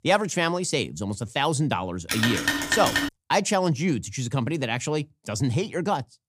The average family saves almost $1,000 a year. So, I challenge you to choose a company that actually doesn't hate your guts